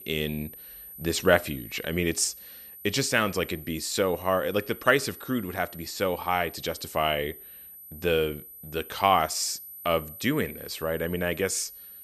in this refuge. I mean it's it just sounds like it'd be so hard. Like the price of crude would have to be so high to justify the the costs of doing this, right? I mean, I guess